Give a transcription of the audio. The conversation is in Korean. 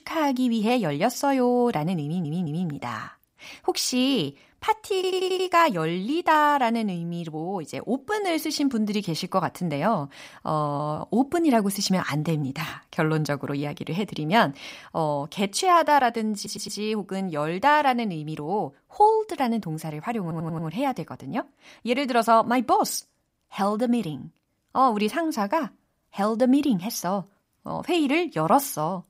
위해 열렸어요라는 의미입니다. 혹시, 파티가 열리다라는 의미로 이제 오픈을 쓰신 분들이 계실 것 같은데요. 어, 오픈이라고 쓰시면 안 됩니다. 결론적으로 이야기를 해드리면, 어, 개최하다라든지 혹은 열다라는 의미로 hold라는 동사를 활용을 해야 되거든요. 예를 들어서, my boss held a meeting. 어, 우리 상사가 held a meeting 했어. 어, 회의를 열었어.